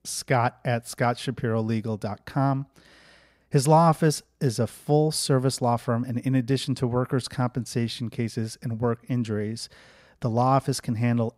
scott at scottshapirolegal.com. His law office is a full service law firm, and in addition to workers' compensation cases and work injuries, the law office can handle